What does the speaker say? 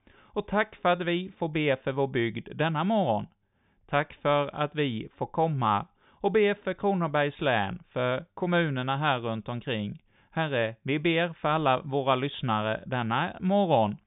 Och tack för att vi får be för vår byggd denna morgon. Tack för att vi får komma och be för Kronobergs län, för kommunerna här runt omkring. Herre, vi ber för alla våra lyssnare denna morgon